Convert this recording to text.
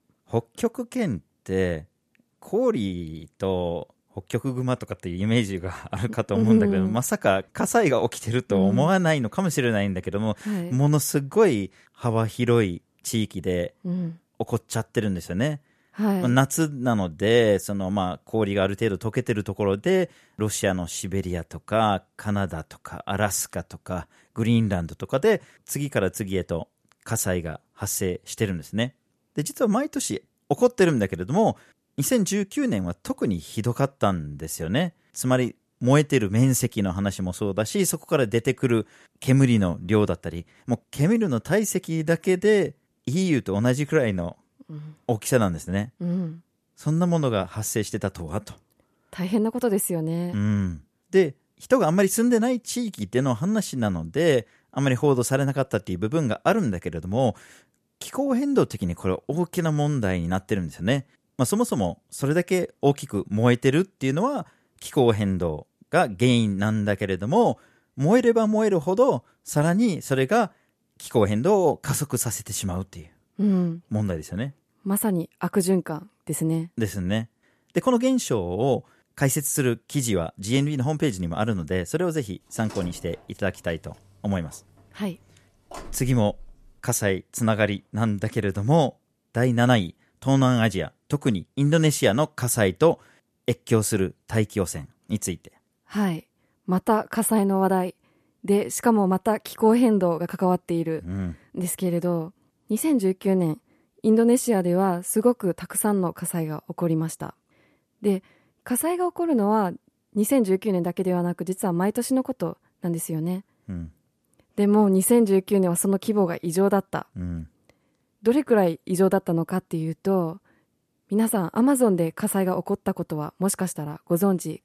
北極圏って氷と北極熊とかっていうイメージがあるかと思うんだけど、うんうん、まさか火災が起きてると思わないのかもしれないんだけども、うんはい、ものすごい幅広い地域で起こっちゃってるんですよね、うんはいま、夏なのでそのまあ氷がある程度溶けてるところでロシアのシベリアとかカナダとかアラスカとかグリーンランドとかで次から次へと火災が発生してるんですねで実は毎年起こってるんだけれども2019年は特にひどかったんですよねつまり燃えてる面積の話もそうだしそこから出てくる煙の量だったりもう煙の体積だけで EU と同じくらいの大きさなんですね、うん、そんなものが発生してたとはと大変なことですよね、うん、で人があんまり住んでない地域での話なのであんまり報道されなかったっていう部分があるんだけれども気候変動的にこれは大きな問題になってるんですよねまあ、そもそもそれだけ大きく燃えてるっていうのは気候変動が原因なんだけれども燃えれば燃えるほどさらにそれが気候変動を加速させてしまうっていう問題ですよね、うん、まさに悪循環ですねですねでこの現象を解説する記事は GNB のホームページにもあるのでそれをぜひ参考にしていただきたいと思います、はい、次も火災つながりなんだけれども第7位東南アジア特にインドネシアの火災と越境する大気汚染についてはいまた火災の話題でしかもまた気候変動が関わっているんですけれど、うん、2019年インドネシアではすごくたくさんの火災が起こりましたで火災が起こるのは2019年だけではなく実は毎年のことなんですよね、うん、でも2019年はその規模が異常だった、うんどれくらい異常だったのかっていうと皆さんアマゾンで火災が起こったことはもしかしたらご存知